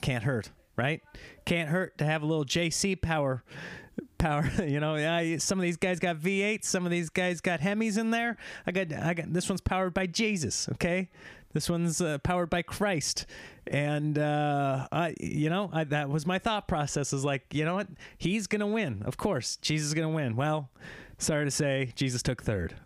can't hurt, right? Can't hurt to have a little JC power. Power, you know, I, some of these guys got V8, some of these guys got Hemis in there. I got I got this one's powered by Jesus, okay? This one's uh, powered by Christ. And, uh, I, you know, I, that was my thought process is like, you know what? He's gonna win, of course. Jesus is gonna win. Well, sorry to say, Jesus took third,